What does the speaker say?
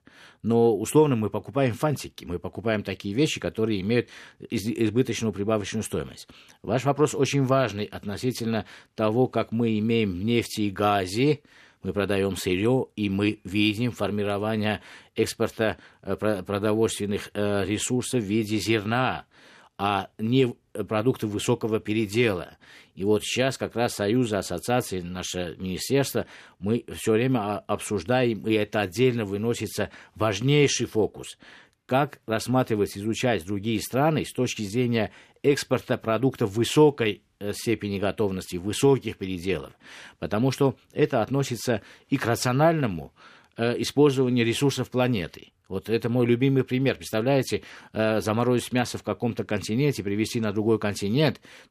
но условно мы покупаем фантики, мы покупаем такие вещи, которые имеют избыточную прибавочную стоимость. Ваш вопрос очень важный относительно того, как мы имеем нефть и газы, мы продаем сырье, и мы видим формирование экспорта продовольственных ресурсов в виде зерна а не продукты высокого передела. И вот сейчас как раз союзы, ассоциации, наше министерство, мы все время обсуждаем, и это отдельно выносится важнейший фокус, как рассматривать, изучать другие страны с точки зрения экспорта продуктов высокой степени готовности, высоких переделов. Потому что это относится и к рациональному, использование ресурсов планеты. Вот это мой любимый пример. Представляете, заморозить мясо в каком-то континенте, привезти на другой континент,